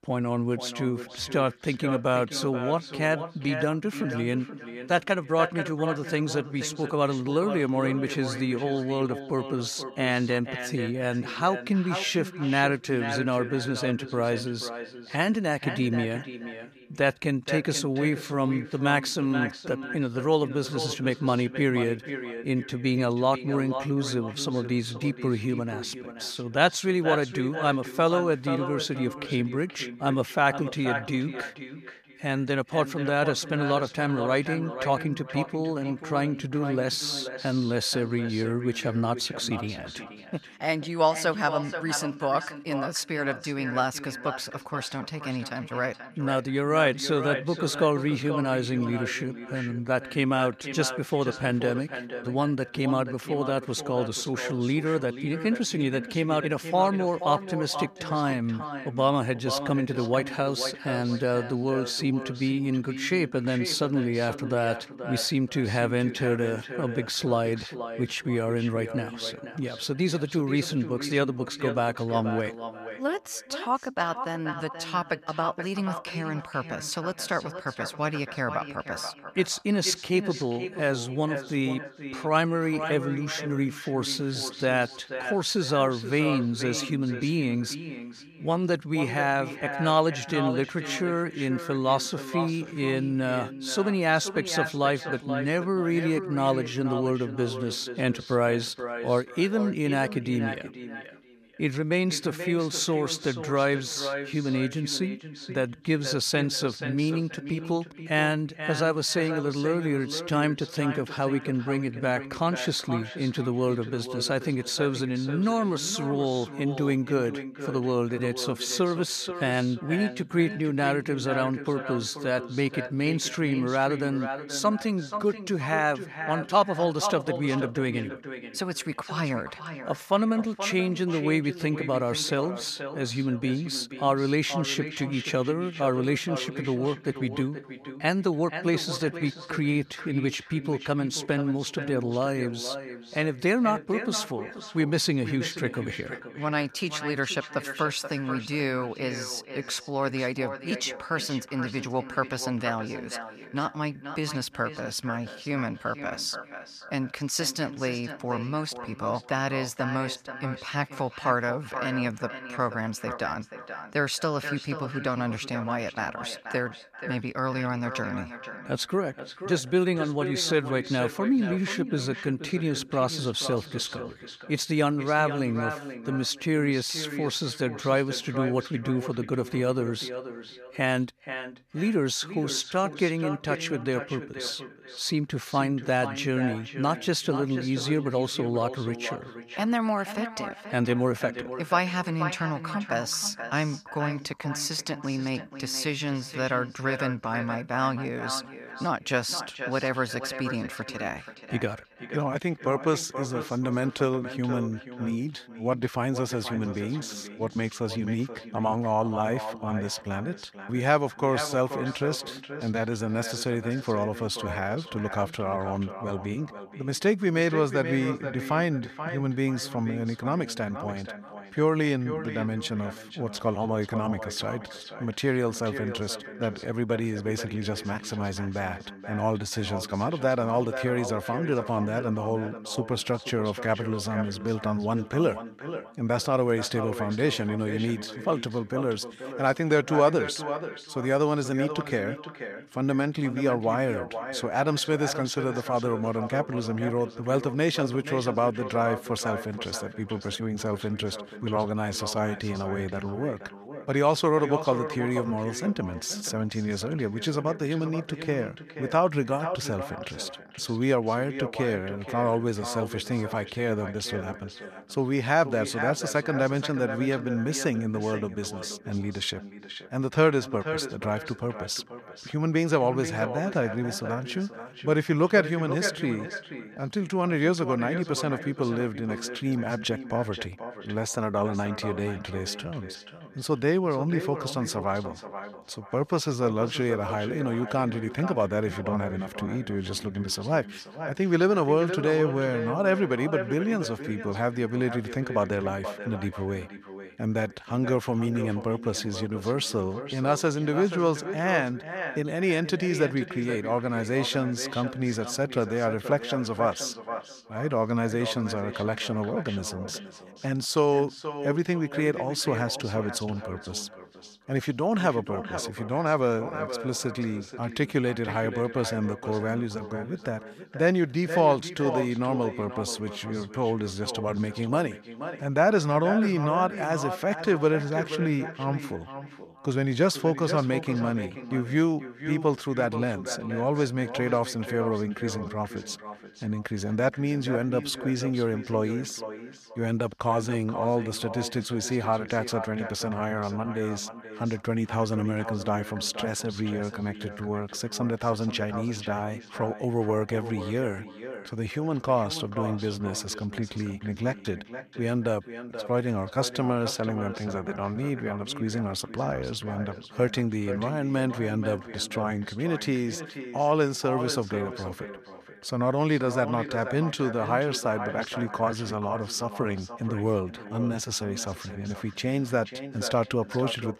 point onwards to start thinking about so what can be done differently and that kind of brought me to one of the things that we spoke about a little earlier maureen which is the whole world of purpose and empathy and how can we shift narratives in our business enterprises and in academia that can take us away from the maxim that you know the role of business is to make money period into being a lot more inclusive of some of these deeper human aspects so that's really what i do i'm a fellow at the university of cambridge i'm a faculty at duke and then, apart from that, I spend a lot of time writing, talking to people, and trying to do less and less every year, which I'm not succeeding at. and you also have a recent book in the spirit of doing less, because books, of course, don't take any time to write now you're right so that book is called rehumanizing leadership and that came out just before the pandemic the one that came out before that was called the social leader that interestingly that came out in a far more optimistic time. obama had just come into the white house and uh, the world seemed to be in good shape and then suddenly after that we seem to have entered a, a big slide which we are in right now so yeah so these are the two recent books the other books go back a long way. Let's talk about then the topic about leading with care and purpose. So let's start with purpose. Why do you care about purpose? It's inescapable as one of the primary evolutionary forces that courses our veins as human beings, one that we have acknowledged in literature, in philosophy, in uh, so many aspects of life, but never really acknowledged in the world of business, enterprise, or even in academia it remains the fuel source that drives human agency that gives a sense of meaning to people and as i was saying a little earlier it's time to think of how we can bring it back consciously into the world of business i think it serves an enormous role in doing good for the world in its of service and we need to create new narratives around purpose that make it mainstream rather than something good to have on top of all the stuff that we end up doing anyway. so it's required. A fundamental change in the way we think about ourselves as human beings, our relationship to each other, our relationship to the work that we do, and the workplaces that we create, in which people come and spend most of their lives. And if they're not purposeful, we're missing a huge trick over here. When I teach leadership, the first thing we do is explore the idea of each person's individual purpose and values, not my business purpose, my human purpose. And consistently, for most people, that is the most impactful part of any of the programs they've done. There are still a few people who don't understand why it matters. They're maybe earlier on their journey. That's correct. Just building on what you said right now, for me, leadership is a continuous process of self discovery. It's the unraveling of the mysterious forces that drive us to do what we do for the good of the others. And leaders who start getting in touch with their purpose seem to find that journey not just a little easier but also a lot richer and they're more effective and they're more effective if i have an internal compass i'm going to consistently make decisions that are driven by my values not just whatever's expedient for today you got it you know, I think purpose is a fundamental human need. What defines us as human beings? What makes us unique among all life on this planet? We have, of course, self interest, and that is a necessary thing for all of us to have to look after our own well being. The mistake we made was that we defined human beings from an economic standpoint. Purely in the dimension of what's called homo economicus, right? Material self interest, that everybody is basically just maximizing that, and all decisions come out of that, and all the theories are founded upon that, and the whole superstructure of capitalism is built on one pillar. And that's not a very stable foundation. You know, you need multiple pillars. And I think there are two others. So the other one is the need to care. Fundamentally, we are wired. So, Adam Smith is considered the father of modern capitalism. He wrote The Wealth of Nations, which was about the drive for self interest, that people pursuing self interest will organize society in a way that will work. But he also wrote a book called The Theory of Moral Sentiments 17 years earlier, which is about the human need to care without regard to self interest. So, we are wired to care, and it's not always a selfish thing. If I care, then this will happen. So, we have that. So, that's the second dimension that we have been missing in the world of business and leadership. And the third is purpose, the drive to purpose. Human beings have always had that, I agree with Sudhanshu. but if you look at human history until 200 years ago ninety percent of people lived in extreme abject poverty, less than a dollar a day in today's terms and so they were only focused on survival. So purpose is a luxury at a high level you know you can't really think about that if you don't have enough to eat or you're just looking to survive. I think we live in a world today where not everybody but billions of people have the ability to think about their life in a deeper way and that hunger for meaning and purpose is universal in us as individuals and, in any entities that we create organizations companies etc they are reflections of us right organizations are a collection of organisms and so everything we create also has to have its own purpose and if you don't have a purpose if you don't have a explicitly articulated higher purpose and the core values that go with that then you default to the normal purpose which you're told is just about making money and that is not only not as effective but it is actually harmful because when you just focus on making money, you view people through that lens and you always make trade offs in favor of increasing profits and increasing. And that means you end up squeezing your employees. You end up causing all the statistics we see heart attacks are 20% higher on Mondays. 120,000 Americans die from stress every year connected to work. 600,000 Chinese die from overwork every year. So the human cost of doing business is completely neglected. We end up Exploiting our customers, selling them things that they don't need. We end up squeezing our suppliers. We end up hurting the environment. We end up destroying communities, all in service of greater profit. So, not only does that not tap into the higher side, but actually causes a lot of suffering in the world, unnecessary suffering. And if we change that and start to approach it with